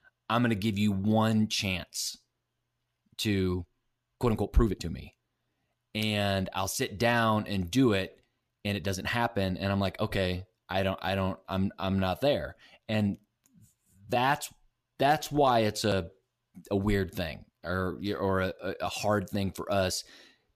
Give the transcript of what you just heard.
I'm going to give you one chance to. "Quote unquote," prove it to me, and I'll sit down and do it, and it doesn't happen, and I'm like, "Okay, I don't, I don't, I'm, I'm not there." And that's that's why it's a, a weird thing or or a, a hard thing for us